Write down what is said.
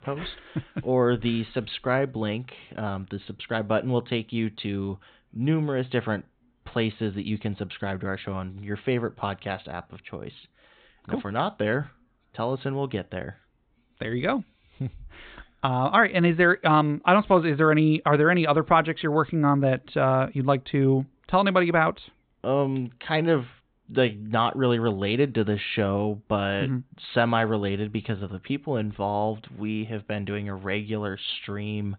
post or the subscribe link um, the subscribe button will take you to numerous different places that you can subscribe to our show on your favorite podcast app of choice cool. if we're not there tell us and we'll get there there you go uh, all right and is there um, i don't suppose is there any are there any other projects you're working on that uh, you'd like to tell anybody about um kind of like not really related to this show but mm-hmm. semi related because of the people involved we have been doing a regular stream